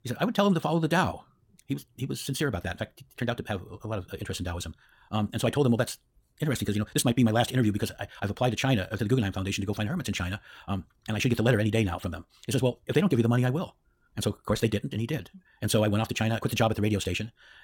he said, "I would tell him to follow the Tao. He was he was sincere about that. In fact. He turned out to have a lot of interest in taoism um, and so i told him well that's interesting because you know this might be my last interview because I, i've applied to china uh, to the guggenheim foundation to go find hermits in china um, and i should get the letter any day now from them he says well if they don't give you the money i will and so of course they didn't and he did and so i went off to china quit the job at the radio station